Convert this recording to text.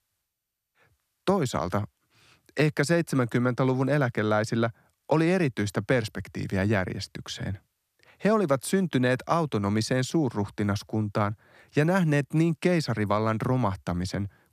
Toisaalta, ehkä 70-luvun eläkeläisillä oli erityistä perspektiiviä järjestykseen. He olivat syntyneet autonomiseen suurruhtinaskuntaan ja nähneet niin keisarivallan romahtamisen